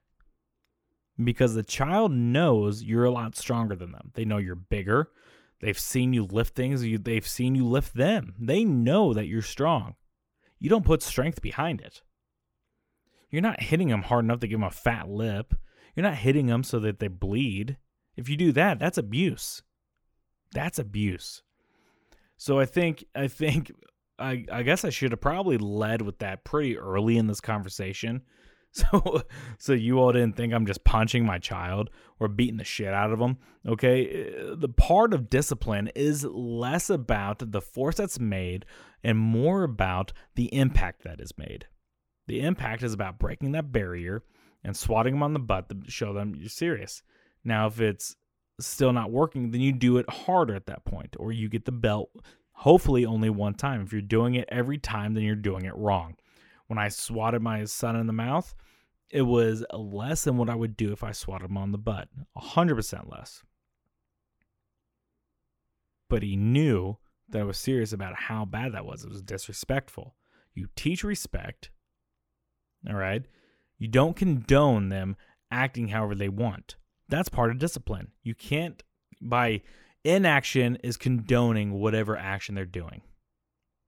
because the child knows you're a lot stronger than them. They know you're bigger, they've seen you lift things, they've seen you lift them. They know that you're strong. You don't put strength behind it. You're not hitting them hard enough to give them a fat lip, you're not hitting them so that they bleed. If you do that, that's abuse. That's abuse. So I think, I think, I, I guess I should have probably led with that pretty early in this conversation, so so you all didn't think I'm just punching my child or beating the shit out of them. Okay, the part of discipline is less about the force that's made and more about the impact that is made. The impact is about breaking that barrier and swatting them on the butt to show them you're serious. Now, if it's still not working, then you do it harder at that point, or you get the belt, hopefully only one time. If you're doing it every time, then you're doing it wrong. When I swatted my son in the mouth, it was less than what I would do if I swatted him on the butt, 100% less. But he knew that I was serious about how bad that was. It was disrespectful. You teach respect, all right? You don't condone them acting however they want. That's part of discipline. You can't, by inaction, is condoning whatever action they're doing.